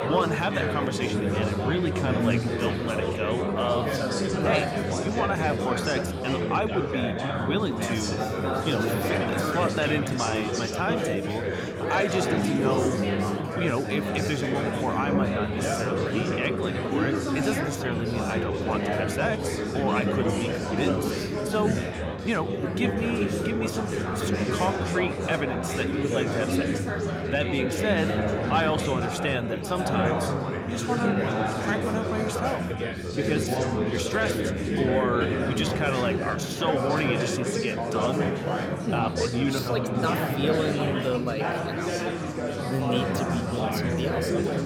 one, have that conversation again and really kind of like don't let it go of, hey, you want to have more sex, and I would be willing to you know fit slot that into my my timetable i just need to know you know if, if there's a moment where i might not necessarily be angling for it it doesn't necessarily mean i don't want to have sex or i couldn't be convinced so mm-hmm. you know give me give me some concrete evidence that you would like to have sex that being said i also understand that sometimes you just want to crank one out by yourself mm-hmm. because you're stressed or you just kind of like are so horny it just needs to get done um, or you're know, just like not feeling the like you know the need to be with somebody else at that